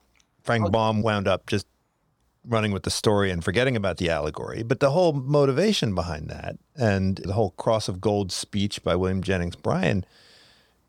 Frank I'll Baum, guess. wound up just running with the story and forgetting about the allegory. But the whole motivation behind that and the whole cross of gold speech by William Jennings Bryan